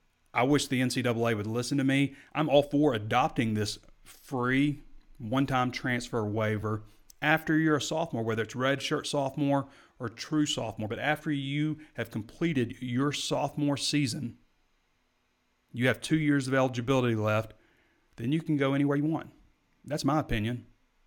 I wish the NCAA would listen to me. I'm all for adopting this free one time transfer waiver after you're a sophomore, whether it's redshirt sophomore or true sophomore. But after you have completed your sophomore season, you have two years of eligibility left, then you can go anywhere you want. That's my opinion.